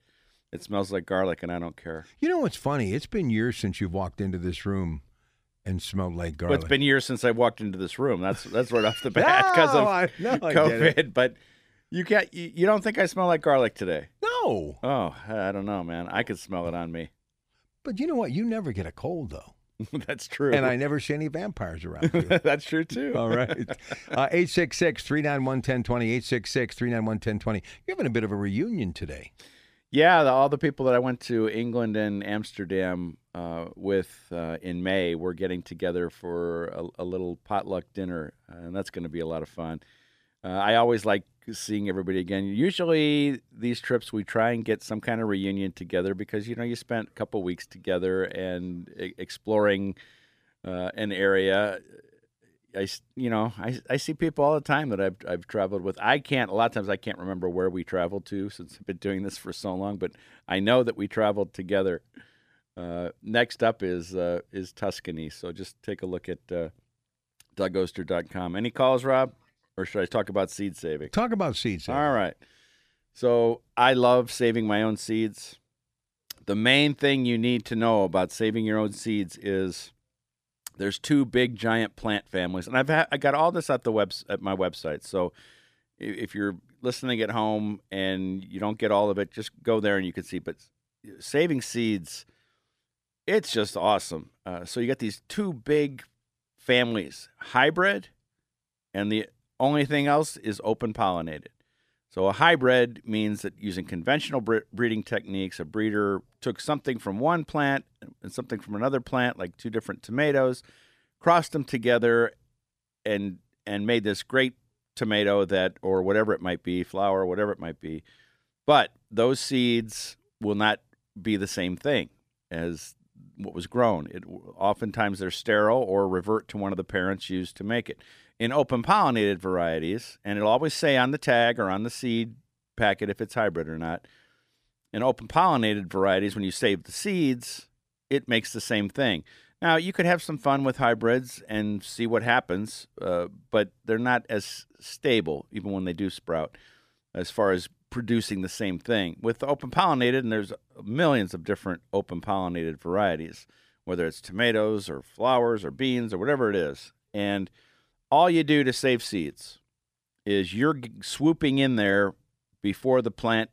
it smells like garlic, and I don't care. You know what's funny? It's been years since you've walked into this room and smelled like garlic. Well, it's been years since I walked into this room. That's that's right off the bat because no, of I, no, COVID, I but. You, can't, you don't think I smell like garlic today? No. Oh, I don't know, man. I could smell it on me. But you know what? You never get a cold, though. that's true. And I never see any vampires around here. that's true, too. all right. Uh, 866-391-1020, 866-391-1020. You're having a bit of a reunion today. Yeah. The, all the people that I went to England and Amsterdam uh, with uh, in May were getting together for a, a little potluck dinner, and that's going to be a lot of fun. Uh, I always like... Seeing everybody again. Usually, these trips we try and get some kind of reunion together because you know you spent a couple of weeks together and exploring uh, an area. I, you know, I, I see people all the time that I've, I've traveled with. I can't, a lot of times, I can't remember where we traveled to since I've been doing this for so long, but I know that we traveled together. Uh, next up is uh, is Tuscany. So just take a look at uh, DougOster.com. Any calls, Rob? Or should I talk about seed saving? Talk about seed saving. All right. So I love saving my own seeds. The main thing you need to know about saving your own seeds is there's two big giant plant families, and I've ha- I got all this at the webs at my website. So if you're listening at home and you don't get all of it, just go there and you can see. But saving seeds, it's just awesome. Uh, so you got these two big families: hybrid and the only thing else is open pollinated so a hybrid means that using conventional breeding techniques a breeder took something from one plant and something from another plant like two different tomatoes crossed them together and and made this great tomato that or whatever it might be flower whatever it might be but those seeds will not be the same thing as what was grown it oftentimes they're sterile or revert to one of the parents used to make it in open pollinated varieties and it'll always say on the tag or on the seed packet it if it's hybrid or not in open pollinated varieties when you save the seeds it makes the same thing now you could have some fun with hybrids and see what happens uh, but they're not as stable even when they do sprout as far as producing the same thing with open pollinated and there's millions of different open pollinated varieties whether it's tomatoes or flowers or beans or whatever it is and all you do to save seeds is you're swooping in there before the plant